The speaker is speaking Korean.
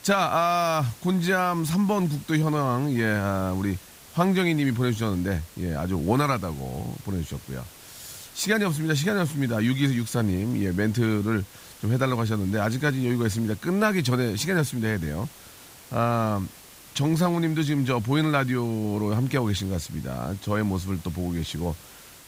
자, 아, 군지암 3번 국도 현황, 예, 아, 우리 황정희 님이 보내주셨는데, 예, 아주 원활하다고 보내주셨고요. 시간이 없습니다. 시간이 없습니다. 6264님, 예, 멘트를 좀 해달라고 하셨는데, 아직까지는 여유가 있습니다. 끝나기 전에, 시간이 없습니다. 해야 돼요. 아, 정상우 님도 지금 저, 보이는 라디오로 함께하고 계신 것 같습니다. 저의 모습을 또 보고 계시고,